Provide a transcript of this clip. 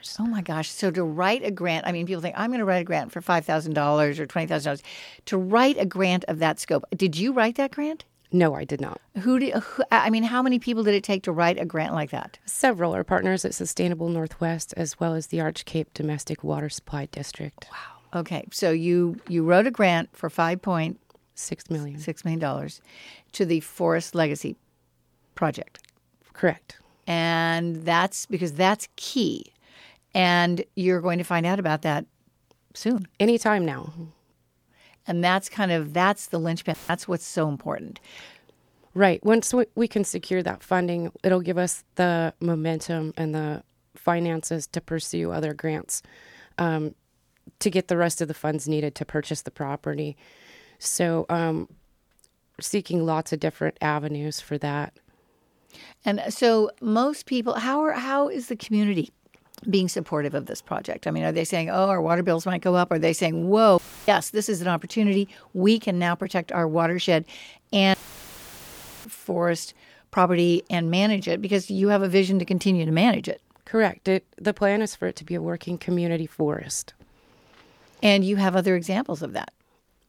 Oh my gosh. So to write a grant, I mean, people think I'm going to write a grant for $5,000 or $20,000. To write a grant of that scope, did you write that grant? No, I did not. Who, do, who I mean, how many people did it take to write a grant like that? Several are partners at Sustainable Northwest as well as the Arch Cape Domestic Water Supply District. Wow. Okay, so you, you wrote a grant for $5.6 million, Six million dollars to the Forest Legacy Project. Correct. And that's because that's key. And you're going to find out about that soon. Anytime now and that's kind of that's the linchpin that's what's so important right once we, we can secure that funding it'll give us the momentum and the finances to pursue other grants um, to get the rest of the funds needed to purchase the property so um, seeking lots of different avenues for that and so most people how, are, how is the community being supportive of this project? I mean, are they saying, oh, our water bills might go up? Are they saying, whoa, yes, this is an opportunity. We can now protect our watershed and forest property and manage it because you have a vision to continue to manage it. Correct. It, the plan is for it to be a working community forest. And you have other examples of that?